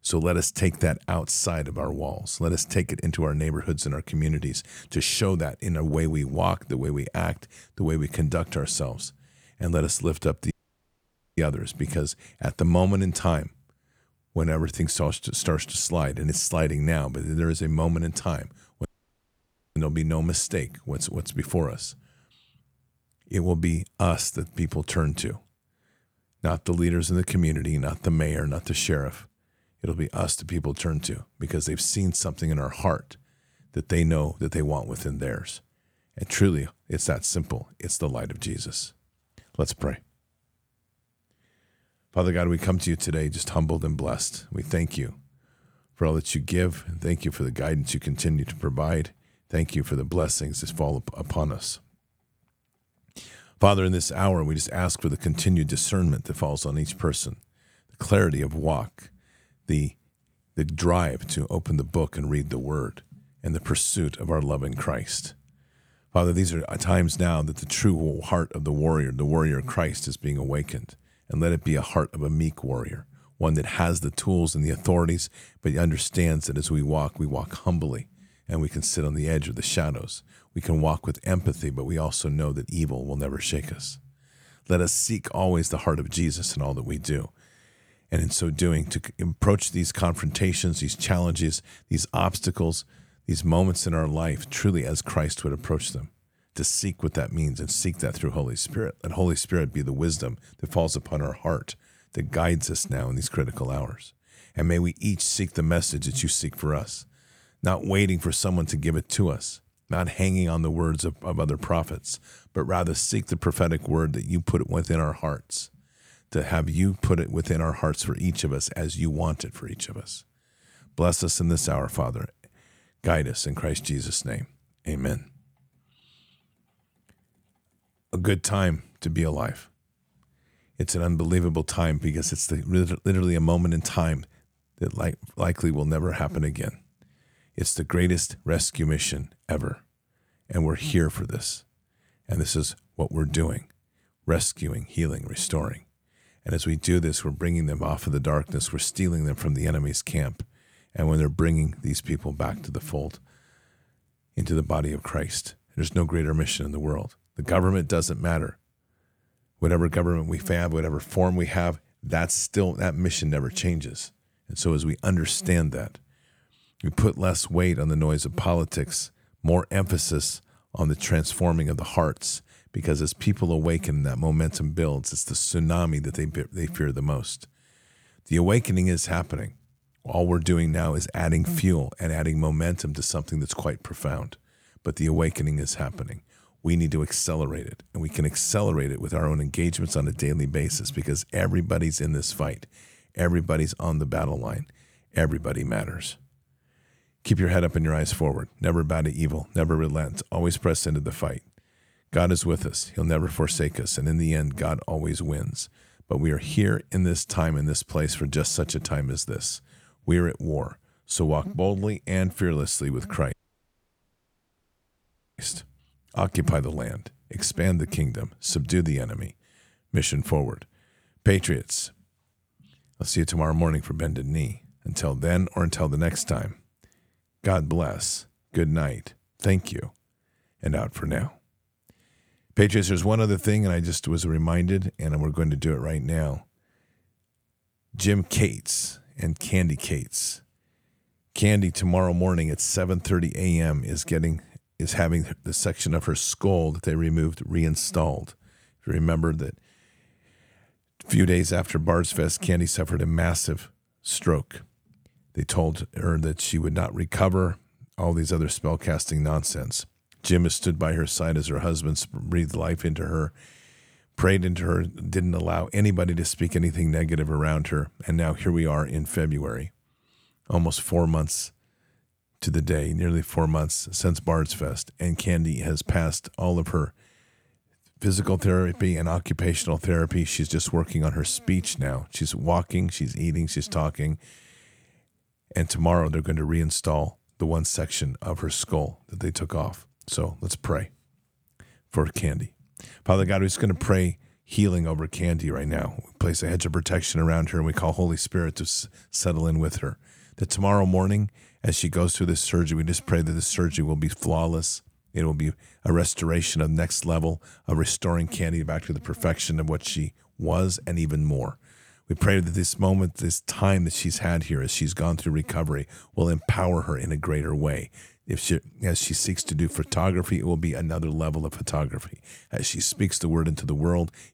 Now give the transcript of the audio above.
So let us take that outside of our walls. Let us take it into our neighborhoods and our communities to show that in the way we walk, the way we act, the way we conduct ourselves. And let us lift up the others because at the moment in time, when everything starts to slide, and it's sliding now, but there is a moment in time when there'll be no mistake. What's what's before us? It will be us that people turn to, not the leaders in the community, not the mayor, not the sheriff. It'll be us that people turn to because they've seen something in our heart that they know that they want within theirs. And truly, it's that simple. It's the light of Jesus. Let's pray. Father God, we come to you today just humbled and blessed. We thank you for all that you give. And thank you for the guidance you continue to provide. Thank you for the blessings that fall up upon us. Father, in this hour, we just ask for the continued discernment that falls on each person, the clarity of walk, the, the drive to open the book and read the word, and the pursuit of our love in Christ. Father, these are times now that the true heart of the warrior, the warrior Christ, is being awakened. And let it be a heart of a meek warrior, one that has the tools and the authorities, but he understands that as we walk, we walk humbly and we can sit on the edge of the shadows. We can walk with empathy, but we also know that evil will never shake us. Let us seek always the heart of Jesus in all that we do, and in so doing, to approach these confrontations, these challenges, these obstacles, these moments in our life truly as Christ would approach them to seek what that means and seek that through holy spirit and holy spirit be the wisdom that falls upon our heart that guides us now in these critical hours and may we each seek the message that you seek for us not waiting for someone to give it to us not hanging on the words of, of other prophets but rather seek the prophetic word that you put it within our hearts to have you put it within our hearts for each of us as you want it for each of us bless us in this hour father guide us in christ jesus name amen a good time to be alive. It's an unbelievable time because it's the, literally a moment in time that like, likely will never happen again. It's the greatest rescue mission ever. And we're here for this. And this is what we're doing rescuing, healing, restoring. And as we do this, we're bringing them off of the darkness, we're stealing them from the enemy's camp. And when they're bringing these people back to the fold, into the body of Christ, there's no greater mission in the world. The government doesn't matter. Whatever government we have, whatever form we have, that's still, that mission never changes. And so as we understand that, we put less weight on the noise of politics, more emphasis on the transforming of the hearts. Because as people awaken, that momentum builds. It's the tsunami that they, they fear the most. The awakening is happening. All we're doing now is adding fuel and adding momentum to something that's quite profound. But the awakening is happening. We need to accelerate it, and we can accelerate it with our own engagements on a daily basis because everybody's in this fight. Everybody's on the battle line. Everybody matters. Keep your head up and your eyes forward. Never bow to evil. Never relent. Always press into the fight. God is with us, He'll never forsake us. And in the end, God always wins. But we are here in this time, in this place, for just such a time as this. We are at war. So walk boldly and fearlessly with Christ. Occupy the land. Expand the kingdom, subdue the enemy. Mission forward. Patriots, I'll see you tomorrow morning for Bended Knee. Until then or until the next time. God bless. Good night. Thank you. And out for now. Patriots, there's one other thing and I just was reminded, and we're going to do it right now. Jim Cates and Candy Cates. Candy tomorrow morning at seven thirty AM is getting is Having the section of her skull that they removed reinstalled. If you remember, that a few days after Bards Fest, Candy suffered a massive stroke. They told her that she would not recover, all these other spellcasting nonsense. Jim has stood by her side as her husband breathed life into her, prayed into her, didn't allow anybody to speak anything negative around her. And now here we are in February, almost four months to the day nearly four months since Bards fest and candy has passed all of her physical therapy and occupational therapy she's just working on her speech now she's walking she's eating she's talking and tomorrow they're going to reinstall the one section of her skull that they took off so let's pray for candy father god we're just going to pray healing over candy right now we place a hedge of protection around her and we call holy spirit to s- settle in with her that tomorrow morning as she goes through this surgery, we just pray that the surgery will be flawless. It will be a restoration of next level of restoring candy back to the perfection of what she was and even more. We pray that this moment, this time that she's had here as she's gone through recovery, will empower her in a greater way. If she as she seeks to do photography, it will be another level of photography. As she speaks the word into the world,